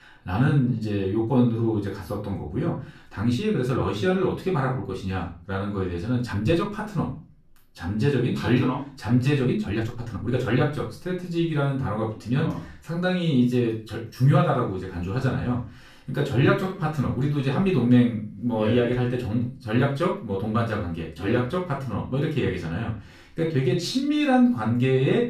예. 이제 요건으로 이제 갔었던 거고요. 당시에 그래서 러시아를 어떻게 바라볼 것이냐라는 거에 대해서는 잠재적 파트너. 잠재적인 파트너. 전, 잠재적인 전략적 파트너. 우리가 전략적, 스트레트직이라는 단어가 붙으면 어. 상당히 이제 저, 중요하다라고 이제 간주하잖아요. 그러니까 전략적 파트너. 우리도 이제 한미동맹 뭐 예. 이야기를 할때 전략적 뭐 동반자 관계. 전략적 예. 파트너. 뭐 이렇게 이야기잖아요. 그러니까 되게 친밀한 관계에